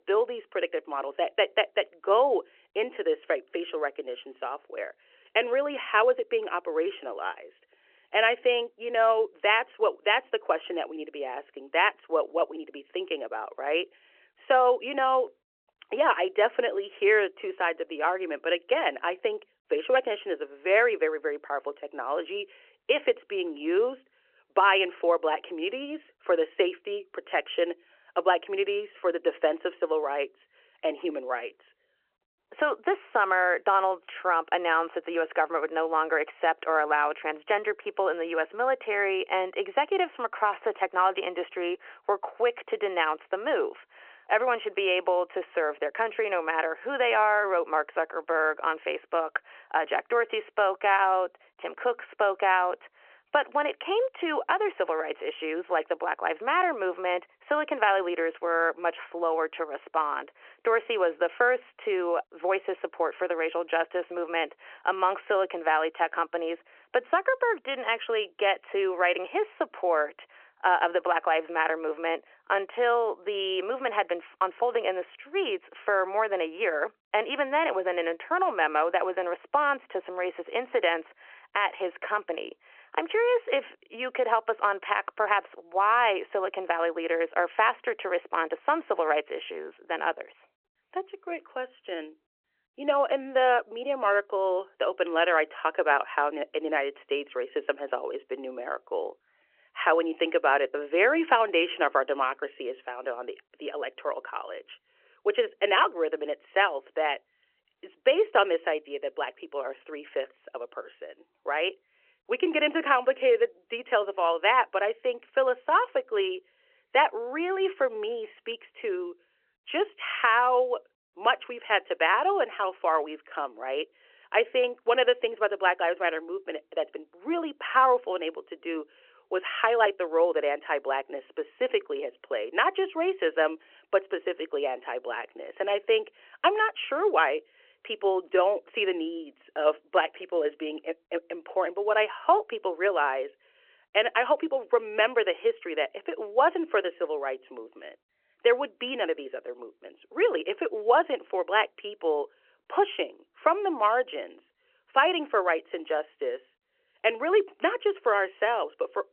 build these predictive models that that that that go into this right, facial recognition software? And really, how is it being operationalized? And I think, you know, that's what, that's the question that we need to be asking. That's what, what we need to be thinking about, right? So, you know, yeah, I definitely hear two sides of the argument. But again, I think facial recognition is a very, very, very powerful technology if it's being used by and for black communities for the safety, protection of black communities, for the defense of civil rights and human rights. So, this summer, Donald Trump announced that the US government would no longer accept or allow transgender people in the US military, and executives from across the technology industry were quick to denounce the move. Everyone should be able to serve their country no matter who they are, wrote Mark Zuckerberg on Facebook. Uh, Jack Dorsey spoke out, Tim Cook spoke out. But when it came to other civil rights issues like the Black Lives Matter movement, Silicon Valley leaders were much slower to respond. Dorsey was the first to voice his support for the racial justice movement amongst Silicon Valley tech companies. But Zuckerberg didn't actually get to writing his support uh, of the Black Lives Matter movement until the movement had been unfolding in the streets for more than a year. And even then, it was in an internal memo that was in response to some racist incidents at his company. I'm curious if you could help us unpack perhaps why Silicon Valley leaders are faster to respond to some civil rights issues than others. That's a great question. You know, in the Medium article, the open letter, I talk about how in the United States, racism has always been numerical. How, when you think about it, the very foundation of our democracy is founded on the, the Electoral College. Which is an algorithm in itself that is based on this idea that black people are three fifths of a person, right? We can get into complicated details of all of that, but I think philosophically, that really for me speaks to just how much we've had to battle and how far we've come, right? I think one of the things about the Black Lives Matter movement that's been really powerful and able to do was highlight the role that anti-blackness specifically has played not just racism but specifically anti-blackness and i think i'm not sure why people don't see the needs of black people as being I- important but what i hope people realize and i hope people remember the history that if it wasn't for the civil rights movement there would be none of these other movements really if it wasn't for black people pushing from the margins fighting for rights and justice and really not just for ourselves but for